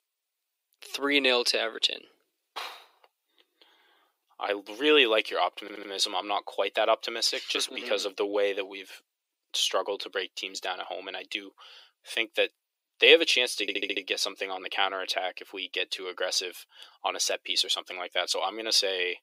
3-0 to Everton. I really like your optimism. I'm not quite that optimistic just because of the way that we've struggled to break teams down at home and I do think that they have a chance to get something on the counterattack if we get too aggressive on a set piece or something like that. So I'm going to say